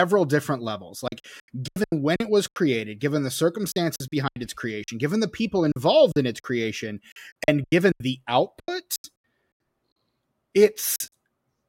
different levels. Like given when it was created, given the circumstances behind its creation, given the people involved in its creation and given the output, it's